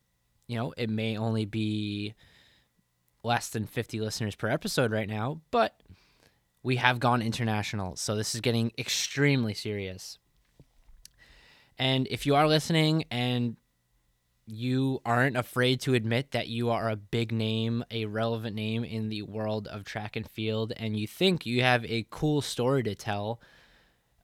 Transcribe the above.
you know, it may only be. Less than fifty listeners per episode right now, but we have gone international, so this is getting extremely serious. And if you are listening and you aren't afraid to admit that you are a big name, a relevant name in the world of track and field, and you think you have a cool story to tell,